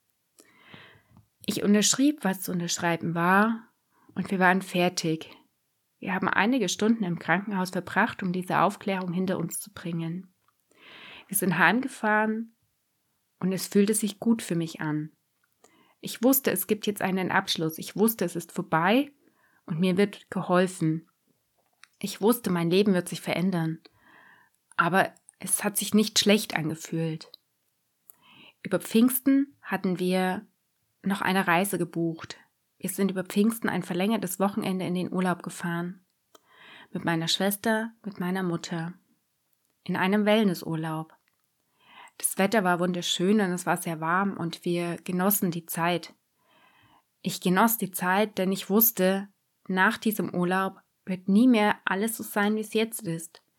Ich unterschrieb, was zu unterschreiben war, und wir waren fertig. Wir haben einige Stunden im Krankenhaus verbracht, um diese Aufklärung hinter uns zu bringen. Wir sind heimgefahren und es fühlte sich gut für mich an. Ich wusste, es gibt jetzt einen Abschluss. Ich wusste, es ist vorbei und mir wird geholfen. Ich wusste, mein Leben wird sich verändern. Aber es hat sich nicht schlecht angefühlt. Über Pfingsten hatten wir noch eine Reise gebucht. Wir sind über Pfingsten ein verlängertes Wochenende in den Urlaub gefahren. Mit meiner Schwester, mit meiner Mutter. In einem Wellnessurlaub. Das Wetter war wunderschön und es war sehr warm und wir genossen die Zeit. Ich genoss die Zeit, denn ich wusste, nach diesem Urlaub wird nie mehr alles so sein, wie es jetzt ist.